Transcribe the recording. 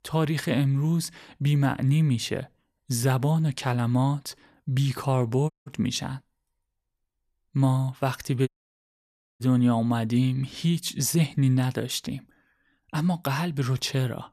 تاریخ امروز بیمعنی میشه. زبان و کلمات بیکاربرد میشن. ما وقتی به دنیا آمدیم هیچ ذهنی نداشتیم. اما قلب رو چرا؟